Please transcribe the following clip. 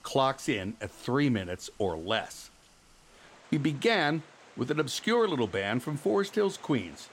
clocks in at three minutes or less. We began with an obscure little band from Forest Hills, Queens,